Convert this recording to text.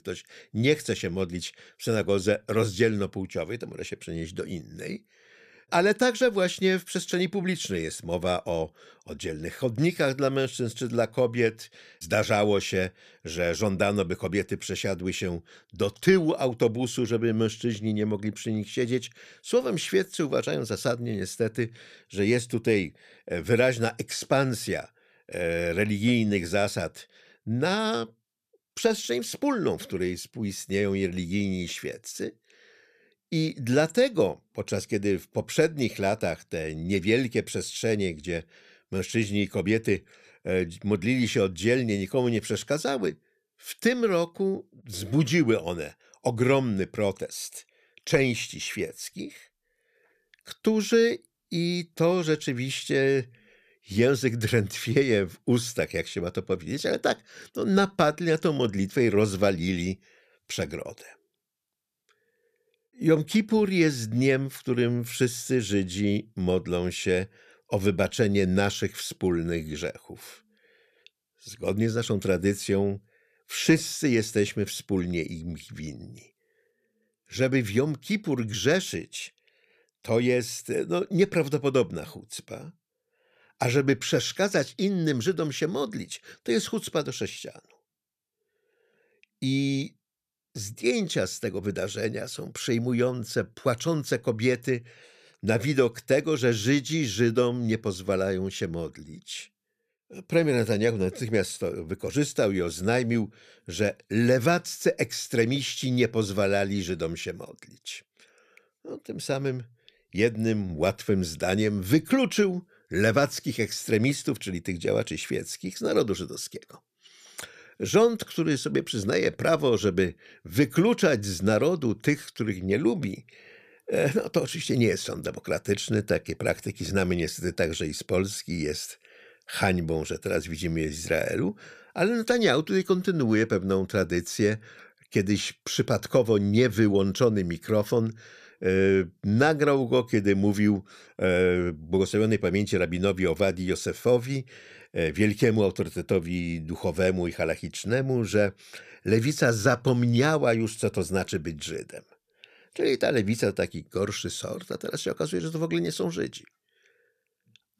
nie chce się modlić w synagodze rozdzielno-płciowej, to może się przenieść do innej. Ale także właśnie w przestrzeni publicznej jest mowa o oddzielnych chodnikach dla mężczyzn czy dla kobiet. Zdarzało się, że żądano, by kobiety przesiadły się do tyłu autobusu, żeby mężczyźni nie mogli przy nich siedzieć. Słowem świeccy uważają, zasadnie, niestety, że jest tutaj wyraźna ekspansja religijnych zasad na przestrzeń wspólną, w której współistnieją i religijni i świeccy. I dlatego, podczas kiedy w poprzednich latach te niewielkie przestrzenie, gdzie mężczyźni i kobiety modlili się oddzielnie, nikomu nie przeszkadzały, w tym roku zbudziły one ogromny protest części świeckich, którzy i to rzeczywiście język drętwieje w ustach, jak się ma to powiedzieć, ale tak, no napadli na tą modlitwę i rozwalili przegrodę. Jomkipur jest dniem, w którym wszyscy Żydzi modlą się o wybaczenie naszych wspólnych grzechów. Zgodnie z naszą tradycją, wszyscy jesteśmy wspólnie im winni. Żeby w Jomkipur grzeszyć, to jest no, nieprawdopodobna hudzba, a żeby przeszkadzać innym Żydom się modlić, to jest hudza do sześcianu. I Zdjęcia z tego wydarzenia są przejmujące, płaczące kobiety na widok tego, że Żydzi Żydom nie pozwalają się modlić. Premier Netanyahu natychmiast to wykorzystał i oznajmił, że lewaccy ekstremiści nie pozwalali Żydom się modlić. No, tym samym, jednym łatwym zdaniem, wykluczył lewackich ekstremistów, czyli tych działaczy świeckich, z narodu żydowskiego. Rząd, który sobie przyznaje prawo, żeby wykluczać z narodu tych, których nie lubi, no to oczywiście nie jest rząd demokratyczny, takie praktyki znamy niestety także i z Polski, jest hańbą, że teraz widzimy je w Izraelu, ale Netanyahu tutaj kontynuuje pewną tradycję, Kiedyś przypadkowo niewyłączony mikrofon y, nagrał go, kiedy mówił w y, błogosławionej pamięci rabinowi Owadi Josefowi, y, wielkiemu autorytetowi duchowemu i halachicznemu, że lewica zapomniała już, co to znaczy być Żydem. Czyli ta lewica to taki gorszy sort, a teraz się okazuje, że to w ogóle nie są Żydzi.